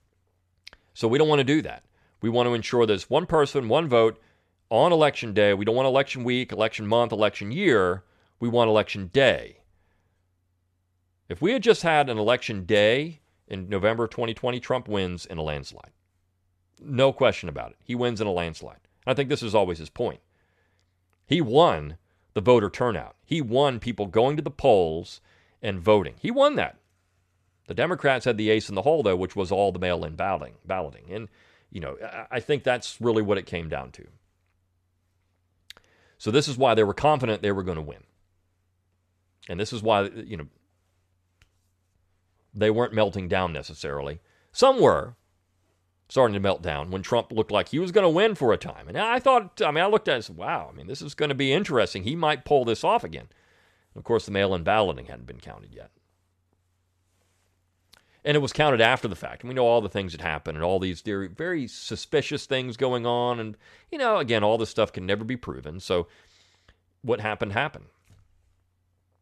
So we don't want to do that. We want to ensure there's one person, one vote on election day. We don't want election week, election month, election year, we want election day. If we had just had an election day in November 2020 Trump wins in a landslide no question about it he wins in a landslide and i think this is always his point he won the voter turnout he won people going to the polls and voting he won that the democrats had the ace in the hole though which was all the mail in balloting balloting and you know i think that's really what it came down to so this is why they were confident they were going to win and this is why you know they weren't melting down necessarily some were Starting to melt down when Trump looked like he was gonna win for a time. And I thought, I mean, I looked at it, and said, wow, I mean, this is gonna be interesting. He might pull this off again. And of course, the mail in balloting hadn't been counted yet. And it was counted after the fact. And we know all the things that happened and all these very suspicious things going on, and you know, again, all this stuff can never be proven. So what happened happened.